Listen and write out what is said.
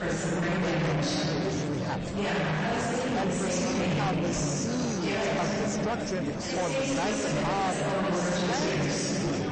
when they initially happened. And perceive how the seeds of destruction on the 9th of Av were planted